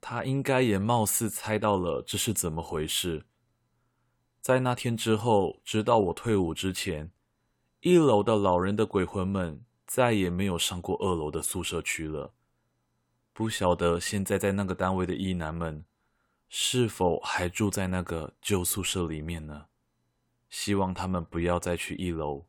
他应该也貌似猜到了这是怎么回事。在那天之后，直到我退伍之前，一楼的老人的鬼魂们再也没有上过二楼的宿舍区了。不晓得现在在那个单位的一男们是否还住在那个旧宿舍里面呢？希望他们不要再去一楼